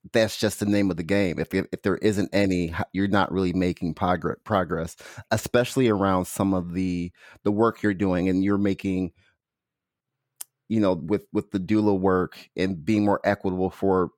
that's just the name of the game. If if there isn't any, you're not really making progress. Progress, especially around some of the the work you're doing, and you're making you know, with with the doula work and being more equitable for